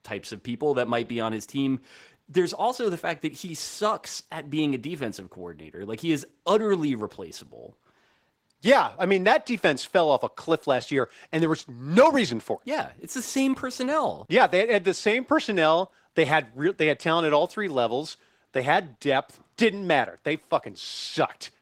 types of people that might be on his team there's also the fact that he sucks at being a defensive coordinator like he is utterly replaceable yeah i mean that defense fell off a cliff last year and there was no reason for it yeah it's the same personnel yeah they had the same personnel they had real they had talent at all three levels they had depth. Didn't matter. They fucking sucked.